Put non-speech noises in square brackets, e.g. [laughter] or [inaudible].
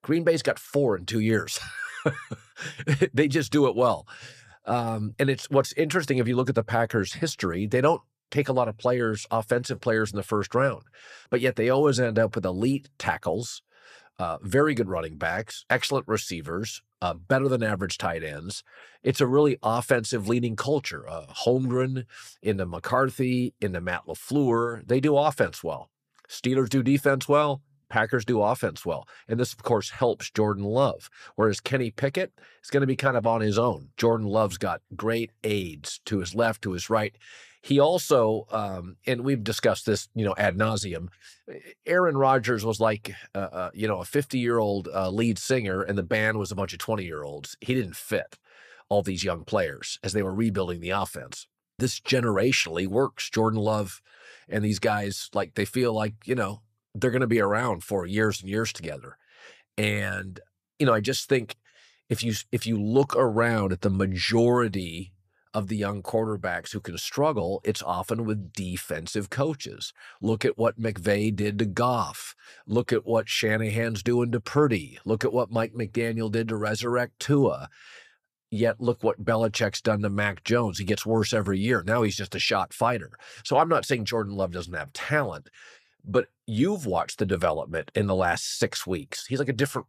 Green Bay's got four in two years. [laughs] they just do it well. Um, and it's what's interesting if you look at the Packers' history, they don't take a lot of players, offensive players in the first round, but yet they always end up with elite tackles, uh, very good running backs, excellent receivers, uh, better than average tight ends. It's a really offensive leading culture. Uh, Holmgren in the McCarthy, in the Matt LaFleur, they do offense well. Steelers do defense well, Packers do offense well. And this of course helps Jordan Love, whereas Kenny Pickett is gonna be kind of on his own. Jordan Love's got great aides to his left, to his right. He also, um, and we've discussed this, you know, ad nauseum. Aaron Rodgers was like, uh, you know, a fifty-year-old uh, lead singer, and the band was a bunch of twenty-year-olds. He didn't fit all these young players as they were rebuilding the offense. This generationally works. Jordan Love and these guys, like, they feel like, you know, they're going to be around for years and years together. And you know, I just think if you if you look around at the majority. Of the young quarterbacks who can struggle, it's often with defensive coaches. Look at what McVay did to Goff. Look at what Shanahan's doing to Purdy. Look at what Mike McDaniel did to resurrect Tua. Yet look what Belichick's done to Mac Jones. He gets worse every year. Now he's just a shot fighter. So I'm not saying Jordan Love doesn't have talent but you've watched the development in the last six weeks he's like a different